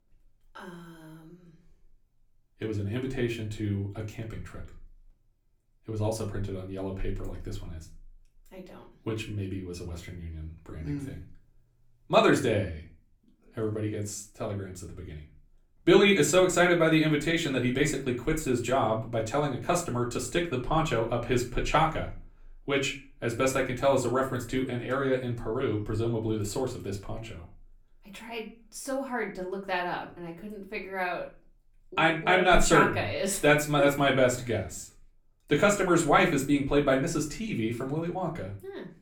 Um It was an invitation to a camping trip. It was also printed on yellow paper like this one is. I don't. Which maybe was a Western Union branding mm. thing. Mother's Day everybody gets telegrams at the beginning billy is so excited by the invitation that he basically quits his job by telling a customer to stick the poncho up his pachaca which as best i can tell is a reference to an area in peru presumably the source of this poncho i tried so hard to look that up and i couldn't figure out i'm what i'm a not pachaca certain that's my that's my best guess the customer's wife is being played by mrs tv from willy wonka hmm.